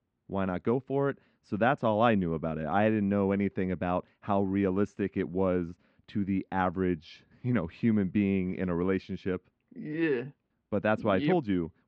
Why not go for it? So that's all I knew about it. I didn't know anything about how realistic it was to the average you know human being in a relationship yeah but that's why i yep. told you